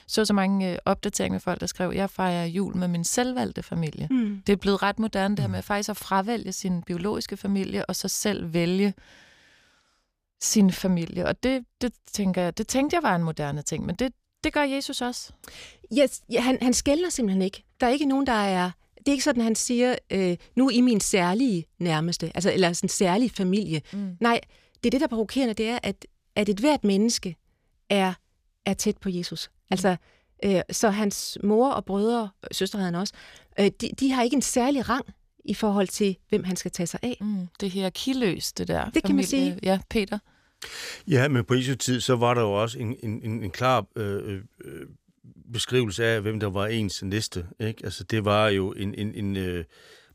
så så mange opdateringer med folk, der skrev, jeg fejrer jul med min selvvalgte familie. Mm. Det er blevet ret moderne det her med faktisk at fravælge sin biologiske familie, og så selv vælge sin familie. Og det, det tænker jeg, det tænkte jeg var en moderne ting, men det, det gør Jesus også. Yes, han, han skældner simpelthen ikke. Der er ikke nogen, der er det er ikke sådan, han siger, øh, nu er I min særlige nærmeste, altså, eller sådan en særlig familie. Mm. Nej, det er det, der er provokerende, det er, at, at et hvert menneske er er tæt på Jesus. Altså, øh, Så hans mor og brødre, søster havde han også, øh, de, de har ikke en særlig rang i forhold til, hvem han skal tage sig af. Mm. Det her killøs, det der. Det familie. kan man sige, ja, Peter. Ja, men på Jesu tid, så var der jo også en, en, en, en klar. Øh, øh, Beskrivelse af hvem der var ens næste, ikke? Altså, det var jo en, en, en